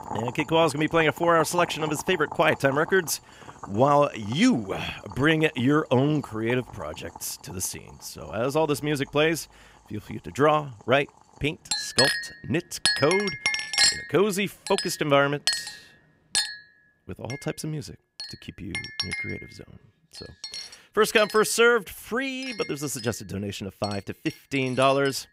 and Kate is gonna be playing a four hour selection of his favorite quiet time records while you bring your own creative projects to the scene. So, as all this music plays, feel free to draw, write, paint, sculpt, knit, code in a cozy, focused environment with all types of music to keep you in your creative zone. So, First come, first served, free, but there's a suggested donation of 5 to